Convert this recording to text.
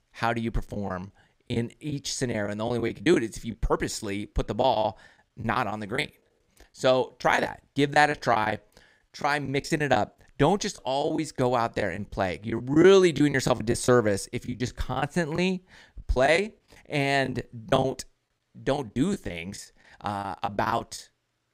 How do you perform in each scenario? And the only way you can do it is if you purposely put the ball not on the green. So try that. Give that a try. Try mixing it up. Don't just always go out there and play. You're really doing yourself a disservice if you just constantly play and don't don't do things uh, about